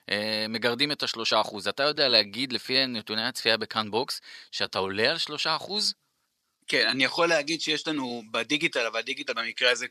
מגרדים את השלושה אחוז אתה יודע להגיד לפי הנתוני הצפייה בקאנבוקס שאתה עולה על שלושה אחוז. כן אני יכול להגיד שיש לנו בדיגיטל אבל דיגיטל במקרה הזה